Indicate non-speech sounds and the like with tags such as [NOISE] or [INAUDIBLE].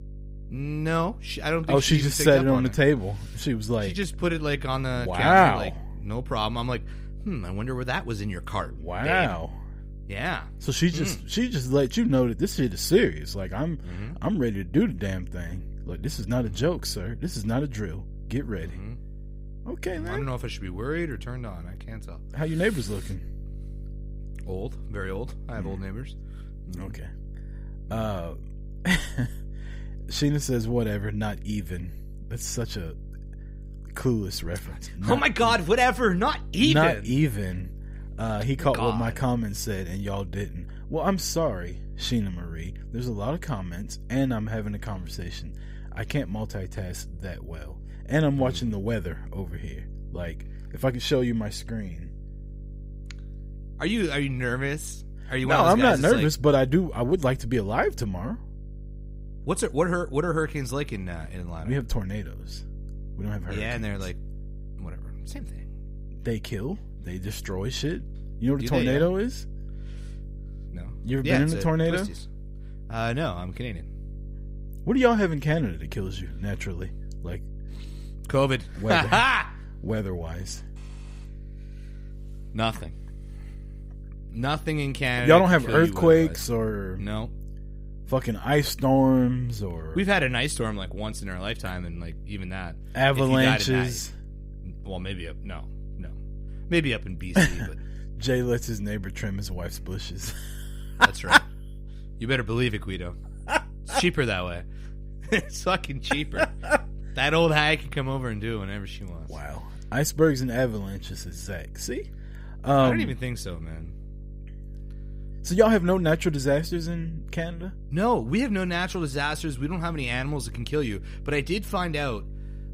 No. She, I don't think she. Oh, she, she just set it on the it. table. She was like She just put it like on the wow. counter like, "No problem." I'm like, "Hmm, I wonder where that was in your cart." Wow. [LAUGHS] yeah. So she just mm-hmm. she just let you know that this is serious, like I'm mm-hmm. I'm ready to do the damn thing. Like this is not a joke, sir. This is not a drill. Get ready. Mm-hmm. Okay, I don't man. know if I should be worried or turned on. I can't tell. How your neighbors looking? Old, very old. I have mm. old neighbors. Mm. Okay. Uh, [LAUGHS] Sheena says, whatever, not even. That's such a clueless reference. Not oh my God, even. whatever, not even. Not even. Uh, he oh caught God. what my comments said and y'all didn't. Well, I'm sorry, Sheena Marie. There's a lot of comments and I'm having a conversation. I can't multitask that well. And I'm watching mm. the weather over here. Like, if I could show you my screen. Are you are you nervous? Are you? No, of I'm not nervous, like... but I do. I would like to be alive tomorrow. What's a, What her? What are hurricanes like in uh, in Atlanta? We have tornadoes. We don't have hurricanes. Yeah, and they're like, whatever. Same thing. They kill. They destroy shit. You know what the a tornado yeah. is? No. You've yeah, been in a tornado? A, uh, no, I'm a Canadian. What do y'all have in Canada that kills you naturally? Like COVID. Weather [LAUGHS] wise, nothing. Nothing in Canada. Y'all don't can have kill earthquakes or no fucking ice storms or We've had an ice storm like once in our lifetime and like even that Avalanches. Well, maybe up no. No. Maybe up in B C but [LAUGHS] Jay lets his neighbor trim his wife's bushes. [LAUGHS] That's right. You better believe it, Guido. It's cheaper that way. [LAUGHS] it's fucking cheaper. That old hag can come over and do it whenever she wants. Wow. So. Icebergs and avalanches is zack See? Um, I don't even think so, man so y'all have no natural disasters in canada no we have no natural disasters we don't have any animals that can kill you but i did find out